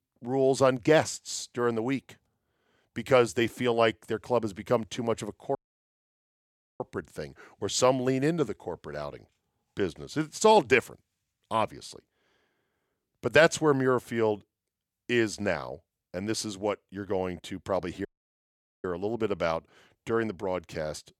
rules on guests during the week because they feel like their club has become too much of a corporate thing, or some lean into the corporate outing. Business. It's all different, obviously. But that's where Muirfield is now, and this is what you're going to probably hear a little bit about during the broadcast